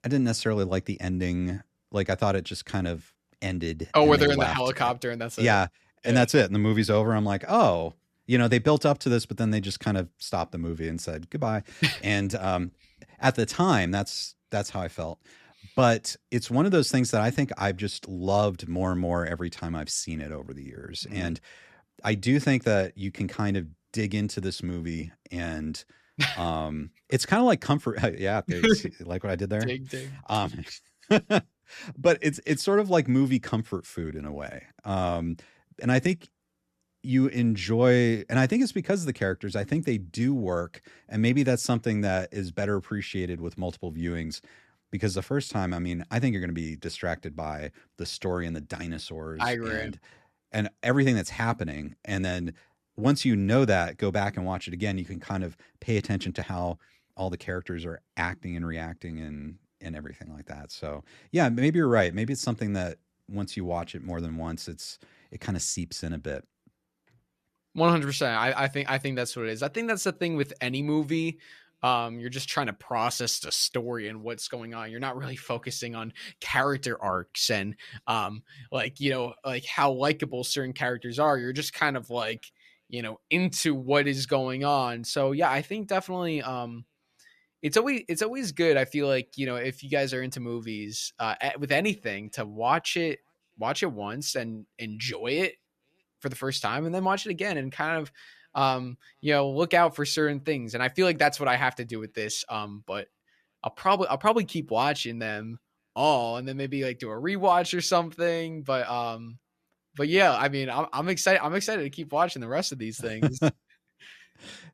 I didn't necessarily like the ending. Like I thought it just kind of ended. Oh, where they're they in left. the helicopter and that's it. Like, yeah, yeah. And that's it. And the movie's over. I'm like, oh, you know, they built up to this, but then they just kind of stopped the movie and said goodbye. and, um, at the time that's, that's how I felt. But it's one of those things that I think I've just loved more and more every time I've seen it over the years, mm-hmm. and I do think that you can kind of dig into this movie, and um, it's kind of like comfort. Yeah, like what I did there. Dang, dang. Um, but it's it's sort of like movie comfort food in a way, um, and I think you enjoy. And I think it's because of the characters. I think they do work, and maybe that's something that is better appreciated with multiple viewings because the first time i mean i think you're going to be distracted by the story and the dinosaurs I agree. And, and everything that's happening and then once you know that go back and watch it again you can kind of pay attention to how all the characters are acting and reacting and and everything like that so yeah maybe you're right maybe it's something that once you watch it more than once it's it kind of seeps in a bit 100% i, I, think, I think that's what it is i think that's the thing with any movie um, you're just trying to process the story and what's going on. You're not really focusing on character arcs and um, like you know, like how likable certain characters are. You're just kind of like you know into what is going on. So yeah, I think definitely um, it's always it's always good. I feel like you know if you guys are into movies uh, with anything, to watch it, watch it once and enjoy it for the first time, and then watch it again and kind of um you know look out for certain things and i feel like that's what i have to do with this um but i'll probably i'll probably keep watching them all and then maybe like do a rewatch or something but um but yeah i mean i'm, I'm excited i'm excited to keep watching the rest of these things